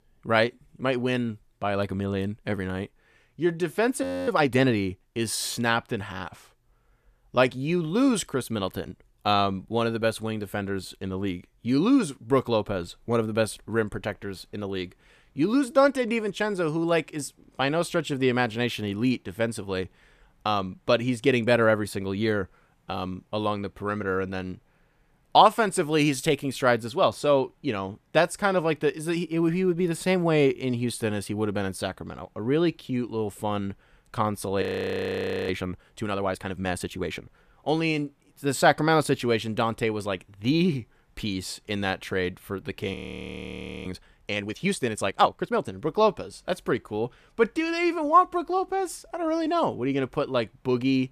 right? You Might win by like a million every night. Your defensive identity is snapped in half. Like, you lose Chris Middleton, um, one of the best wing defenders in the league. You lose Brooke Lopez, one of the best rim protectors in the league. You lose Dante DiVincenzo, who, like, is by no stretch of the imagination elite defensively, um, but he's getting better every single year um, along the perimeter, and then offensively, he's taking strides as well. so, you know, that's kind of like the, is that he, he would be the same way in houston as he would have been in sacramento. a really cute little fun consolation to an otherwise kind of mess situation. only in the sacramento situation, dante was like the piece in that trade for the kings. and with houston, it's like, oh, chris milton, brooke lopez. that's pretty cool. but do they even want brooke lopez? i don't really know. what are you going to put like boogie